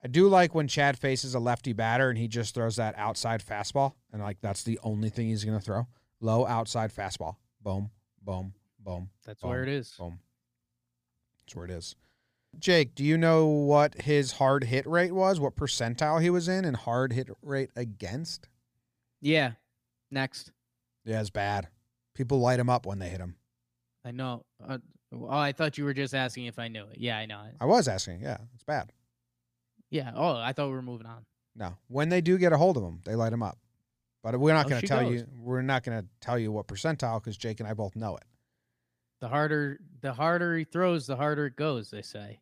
I do like when Chad faces a lefty batter and he just throws that outside fastball. And like, that's the only thing he's going to throw. Low outside fastball. Boom, boom, boom. boom that's boom, where it is. Boom. That's where it is. Jake, do you know what his hard hit rate was? What percentile he was in and hard hit rate against? Yeah. Next. Yeah, it's bad. People light him up when they hit him. I know. Uh, well, I thought you were just asking if I knew it. Yeah, I know. I was asking. Yeah, it's bad. Yeah. Oh, I thought we were moving on. No. When they do get a hold of him, they light him up. But we're not oh, going to tell goes. you. We're not going to tell you what percentile because Jake and I both know it. The harder, the harder he throws, the harder it goes. They say.